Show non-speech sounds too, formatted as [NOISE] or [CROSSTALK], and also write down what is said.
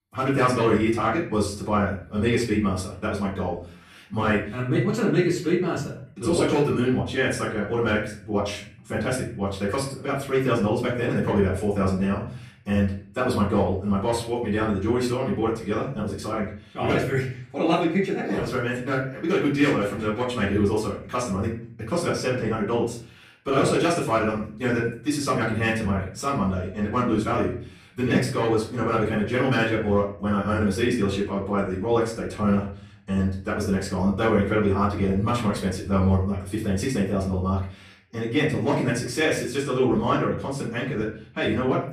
hundred thousand dollar a year target was to buy an Omega Speedmaster. That was my goal. My and a Am- what's an Omega Speedmaster? The it's also watch? called the Moon Watch. Yeah, it's like an automatic watch, fantastic watch. They cost about three thousand dollars back then, and they're probably about four thousand now. And that was my goal. And my boss walked me down to the jewelry store and we bought it together and it was exciting. Oh, got, that's very, what a lovely picture that yeah, was. Yeah, it was romantic. No, we got a good deal though from the [LAUGHS] watchmaker who was also a customer. I think it cost about $1,700. But oh, I also justified it on, you know, that this is something I can hand to my son one day and it won't lose value. The definitely. next goal was, you know, when I became a general manager or a, when I owned a Mercedes dealership, I would buy the Rolex Daytona. And that was the next goal, and they were incredibly hard to get, and much more expensive. They were more like the fifteen, sixteen thousand dollar mark. And again, to lock in that success, it's just a little reminder or a constant anchor that, hey, you know what?